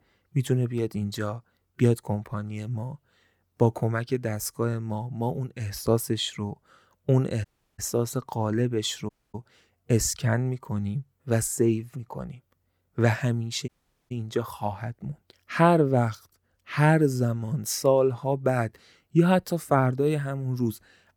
میتونه بیاد اینجا بیاد کمپانی ما با کمک دستگاه ما ما اون احساسش رو اون احساس قالبش رو اسکن میکنیم و سیو میکنیم و همیشه اینجا خواهد موند هر وقت هر زمان سالها بعد یا حتی فردای همون روز